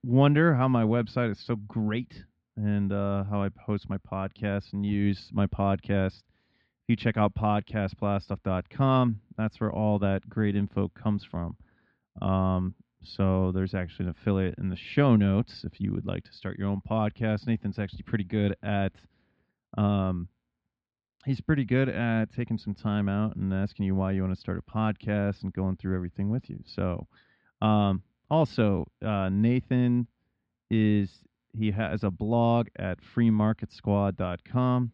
wonder how my website is so great, and uh, how i post my podcast and use my podcast if you check out com, that's where all that great info comes from um, so there's actually an affiliate in the show notes if you would like to start your own podcast nathan's actually pretty good at um, he's pretty good at taking some time out and asking you why you want to start a podcast and going through everything with you so um, also uh, nathan is he has a blog at freemarketsquad.com